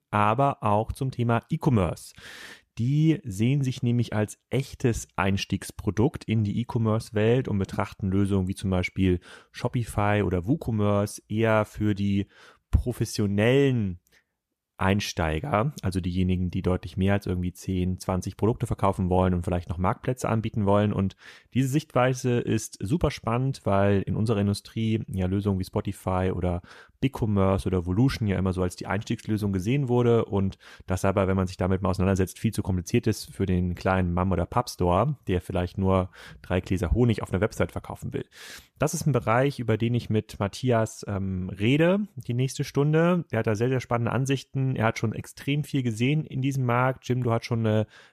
aber auch zum Thema E-Commerce. Die sehen sich nämlich als echtes Einstiegsprodukt in die E-Commerce-Welt und betrachten Lösungen wie zum Beispiel Shopify oder WooCommerce eher für die professionellen Einsteiger, also diejenigen, die deutlich mehr als irgendwie 10, 20 Produkte verkaufen wollen und vielleicht noch Marktplätze anbieten wollen und diese Sichtweise ist super spannend, weil in unserer Industrie ja Lösungen wie Spotify oder E-Commerce oder Evolution ja immer so als die Einstiegslösung gesehen wurde und das aber, wenn man sich damit mal auseinandersetzt, viel zu kompliziert ist für den kleinen Mom oder Store, der vielleicht nur drei Gläser Honig auf einer Website verkaufen will. Das ist ein Bereich, über den ich mit Matthias ähm, rede die nächste Stunde. Er hat da sehr, sehr spannende Ansichten. Er hat schon extrem viel gesehen in diesem Markt. Jim, du hast schon eine